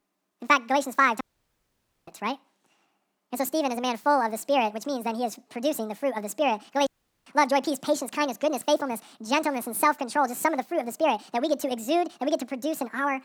In fact, Galatians 5 talks Spirit, right? And so Stephen is a man full of the Spirit, which means then he is producing the fruit of the Spirit. Galatians love, joy, peace, patience, kindness, goodness, faithfulness, gentleness, and self control just some of the fruit of the Spirit that we get to exude, that we get to produce in our